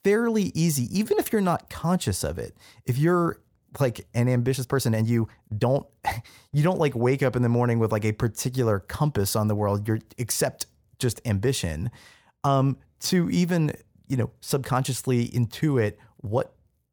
fairly easy, even if you're not conscious of it, if you're like an ambitious person and you don't you don't like wake up in the morning with like a particular compass on the world you're except just ambition um to even you know subconsciously intuit what